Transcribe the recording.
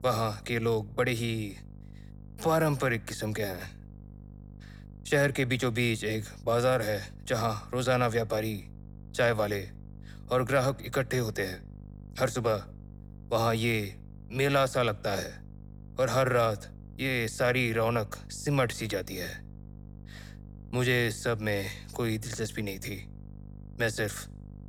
वहां के लोग बड़े ही पारंपरिक किस्म के हैं शहर के बीचों बीच एक बाजार है जहाँ रोज़ाना व्यापारी चाय वाले और ग्राहक इकट्ठे होते हैं हर सुबह वहाँ ये मेला सा लगता है और हर रात ये सारी रौनक सिमट सी जाती है मुझे सब में कोई दिलचस्पी नहीं थी मैं सिर्फ